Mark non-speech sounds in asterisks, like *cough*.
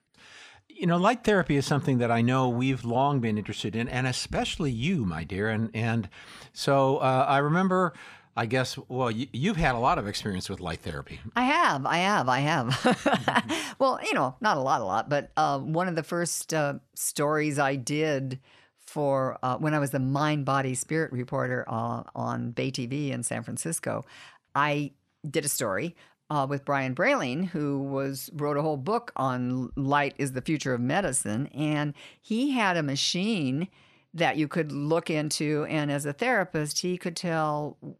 You know, light therapy is something that I know we've long been interested in, and especially you, my dear. And, and so uh, I remember, I guess, well, y- you've had a lot of experience with light therapy. I have, I have, I have. *laughs* mm-hmm. Well, you know, not a lot, a lot, but uh, one of the first uh, stories I did for uh, when I was the mind, body, spirit reporter uh, on Bay TV in San Francisco. I did a story uh, with Brian Brayling, who was wrote a whole book on light is the future of medicine. and he had a machine that you could look into, and as a therapist, he could tell